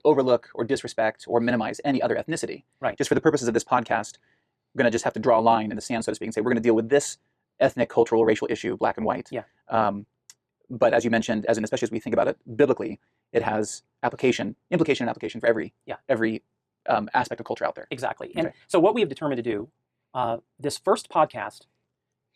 overlook or disrespect or minimize any other ethnicity. Right. Just for the purposes of this podcast, we going to just have to draw a line in the sand, so to speak, and say we're going to deal with this ethnic, cultural, racial issue, black and white. Yeah. Um, but as you mentioned, as in especially as we think about it biblically, it has application, implication, and application for every yeah every um, aspect of culture out there. Exactly. Okay. And so, what we have determined to do uh, this first podcast